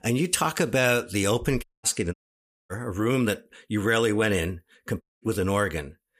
and you talk about the open casket in parlor, a room that you rarely went in, complete with an organ.